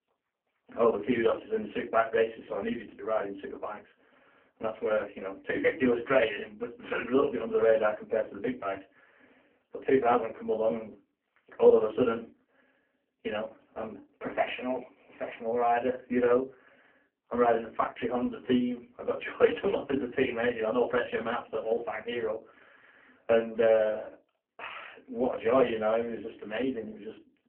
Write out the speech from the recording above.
All the kudos is in the superbike races, so I needed to be riding superbikes, and that's where you know 250 was great, and it was a little bit under the radar compared to the big bikes. But 2000 come along, and all of a sudden, you know, I'm professional, professional rider. You know, I'm riding the factory Honda team. I got Joy Dunlop as a teammate. You know, no pressure, my Absolute all time hero and uh what a joy you know it was just amazing it was just